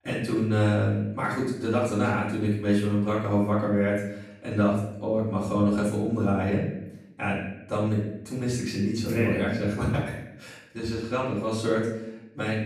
En toen, uh, maar goed, de dag daarna, toen ik een beetje met mijn brakke hoofd wakker werd... en dacht, oh, ik mag gewoon nog even omdraaien. Ja, dan, toen miste ik ze niet zo heel nee, erg, erg zeg maar. Dus het is grappig, het was een soort... Mijn,